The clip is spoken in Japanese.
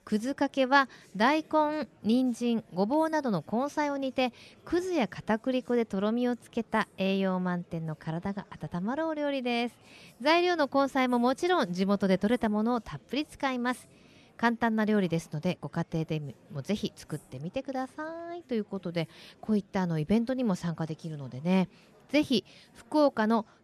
くずかけは大根人参ごぼうなどの根菜を煮てくずや片栗粉でとろみをつけた栄養満点の体が温まるお料理です材料の根菜ももちろん地元で採れたものをたっぷり使います簡単な料理ですのでご家庭でも是非作ってみてください。ということでこういったあのイベントにも参加できるのでね是非福岡の